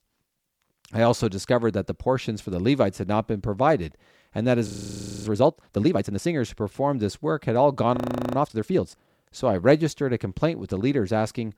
I also discovered that the portions for the Levites had not been provided, and that as a result, the Levites and the singers who performed this work had all gone off to their fields. So I registered a complaint with the leaders, asking,